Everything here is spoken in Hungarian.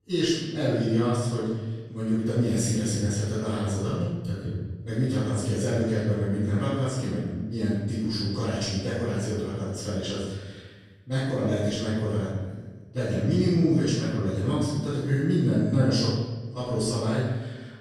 és előírja azt, hogy mondjuk te milyen színre színezheted a házadat, uh-huh. meg mit rakhatsz ki az előkedben, meg mit nem rakhatsz ki, meg milyen típusú karácsonyi dekorációt rakhatsz fel, és az mekkora lehet, és mekkora legyen minimum, és mekkora legyen maximum. Tehát hogy minden nagyon sok apró szabály,